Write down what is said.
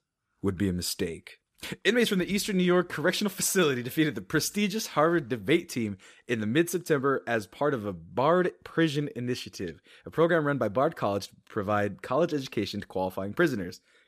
would be a mistake. Inmates from the Eastern New York Correctional Facility defeated the prestigious Harvard debate team in the mid-September as part of a BARD Prison Initiative, a program run by BARD College to provide college education to qualifying prisoners,